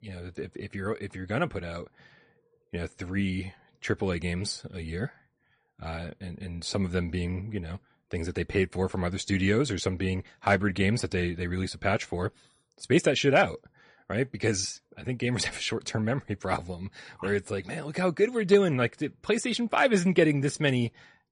you know, if, if you're if you're gonna put out, you know, three AAA games a year, uh, and and some of them being you know things that they paid for from other studios, or some being hybrid games that they, they release a patch for, space that shit out. Right, because I think gamers have a short-term memory problem, where it's like, man, look how good we're doing. Like, the PlayStation Five isn't getting this many